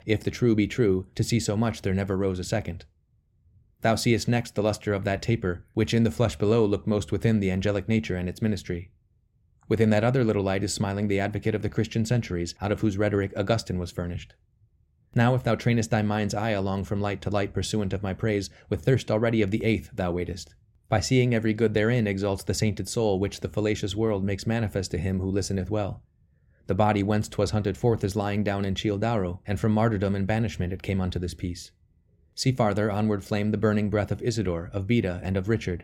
if the true be true, to see so much there never rose a second. Thou seest next the lustre of that taper, which in the flesh below looked most within the angelic nature and its ministry. Within that other little light is smiling the advocate of the Christian centuries, out of whose rhetoric Augustine was furnished. Now, if thou trainest thy mind's eye along from light to light pursuant of my praise, with thirst already of the eighth thou waitest. By seeing every good therein exalts the sainted soul which the fallacious world makes manifest to him who listeneth well. The body whence t'was hunted forth is lying down in Cieldaro, and from martyrdom and banishment it came unto this peace. See farther onward flame the burning breath of Isidore, of Beda, and of Richard,